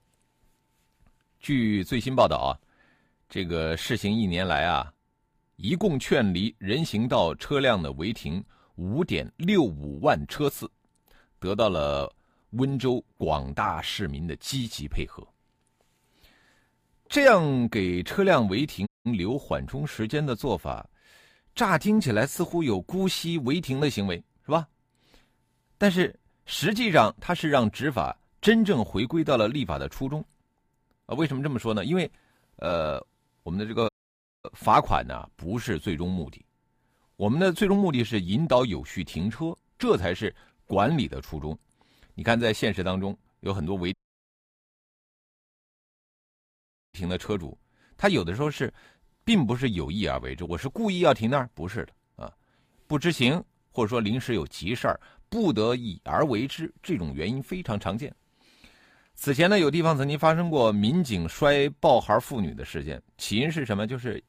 。据最新报道啊，这个试行一年来啊，一共劝离人行道车辆的违停五点六五万车次，得到了温州广大市民的积极配合。这样给车辆违停留缓冲时间的做法，乍听起来似乎有姑息违停的行为。是吧？但是实际上，它是让执法真正回归到了立法的初衷啊！为什么这么说呢？因为，呃，我们的这个罚款呢、啊，不是最终目的，我们的最终目的是引导有序停车，这才是管理的初衷。你看，在现实当中，有很多违停的车主，他有的时候是，并不是有意而为之，我是故意要停那儿，不是的啊！不知情，或者说临时有急事儿。不得已而为之这种原因非常常见。此前呢，有地方曾经发生过民警摔抱孩妇女的事件，起因是什么？就是